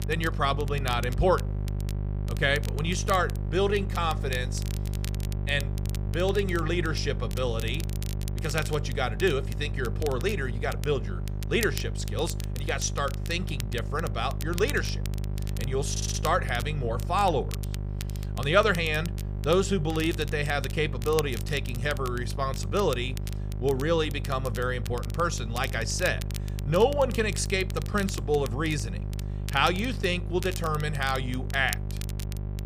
then you're probably not important. Okay. But when you start building confidence and building your leadership ability, because that's what you got to do, if you think you're a poor leader, you got to build your leadership skills and you got to start thinking different about your leadership. And you'll start having more followers. On the other hand, those who believe that they have the capability of taking heavy responsibility will really become a very important person. Like I said, no one can escape the principle of reasoning. How you think will determine how you act.